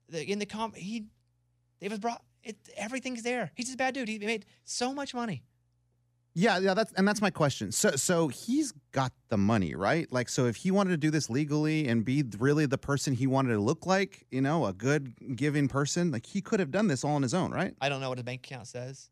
the, in the comp. He, David Brought. It everything's there. He's just a bad dude. He made so much money. Yeah, yeah, that's and that's my question. So, so he's got the money, right? Like, so if he wanted to do this legally and be really the person he wanted to look like, you know, a good giving person, like he could have done this all on his own, right? I don't know what his bank account says.